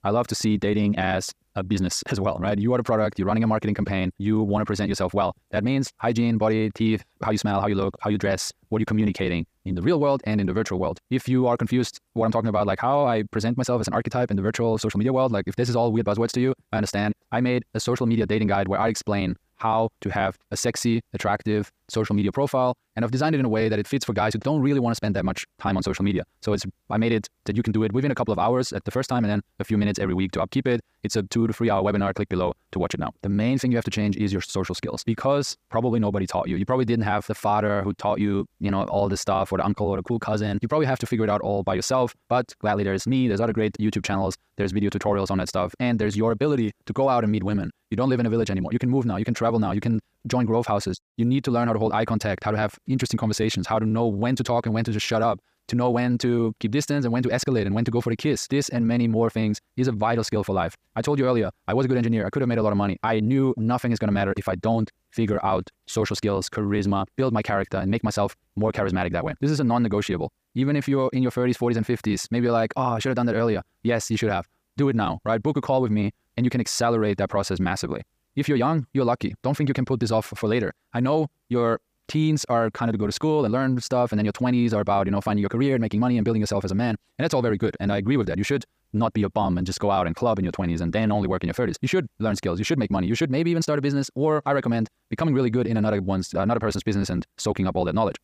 I love to see dating as a business as well, right? You are the product, you're running a marketing campaign, you want to present yourself well. That means hygiene, body, teeth, how you smell, how you look, how you dress, what you're communicating in the real world and in the virtual world. If you are confused, what i'm talking about like how i present myself as an archetype in the virtual social media world like if this is all weird buzzwords to you i understand i made a social media dating guide where i explain how to have a sexy attractive social media profile and i've designed it in a way that it fits for guys who don't really want to spend that much time on social media so it's i made it that you can do it within a couple of hours at the first time and then a few minutes every week to upkeep it. It's a 2 to 3 hour webinar. Click below to watch it now. The main thing you have to change is your social skills because probably nobody taught you. You probably didn't have the father who taught you, you know, all this stuff or the uncle or the cool cousin. You probably have to figure it out all by yourself, but gladly there's me, there's other great YouTube channels, there's video tutorials on that stuff, and there's your ability to go out and meet women you don't live in a village anymore you can move now you can travel now you can join growth houses you need to learn how to hold eye contact how to have interesting conversations how to know when to talk and when to just shut up to know when to keep distance and when to escalate and when to go for a kiss this and many more things is a vital skill for life i told you earlier I was a good engineer. I could have made a lot of money. I knew nothing is going to matter if I don't figure out social skills, charisma, build my character, and make myself more charismatic that way. This is a non negotiable. Even if you're in your 30s, 40s, and 50s, maybe you're like, oh, I should have done that earlier. Yes, you should have. Do it now, right? Book a call with me, and you can accelerate that process massively. If you're young, you're lucky. Don't think you can put this off for later. I know your teens are kind of to go to school and learn stuff, and then your 20s are about, you know, finding your career and making money and building yourself as a man. And that's all very good. And I agree with that. You should not be a bum and just go out and club in your 20s and then only work in your 30s. You should learn skills. You should make money. You should maybe even start a business, or I recommend. Becoming really good in another one's, another person's business and soaking up all that knowledge.